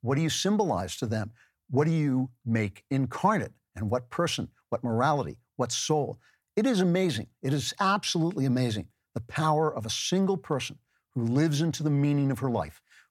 What do you symbolize to them? What do you make incarnate? And what person? What morality? What soul? It is amazing. It is absolutely amazing the power of a single person who lives into the meaning of her life.